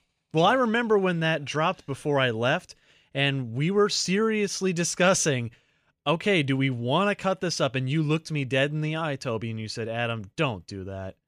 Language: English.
Well, I remember when that dropped before I left and we were seriously discussing, okay, do we want to cut this up? And you looked me dead in the eye, Toby, and you said, Adam, don't do that.